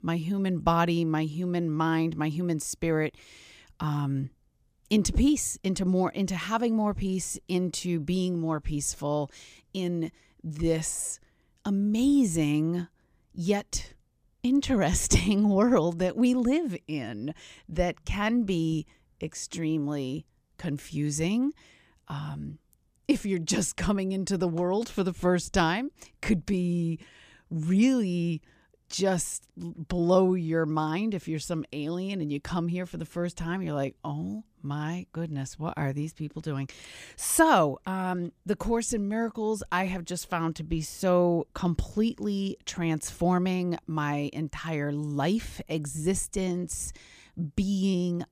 my human body my human mind my human spirit um, into peace into more into having more peace into being more peaceful in this amazing yet interesting world that we live in that can be extremely confusing um, if you're just coming into the world for the first time could be really just blow your mind if you're some alien and you come here for the first time, you're like, Oh my goodness, what are these people doing? So, um, the Course in Miracles, I have just found to be so completely transforming my entire life, existence, being.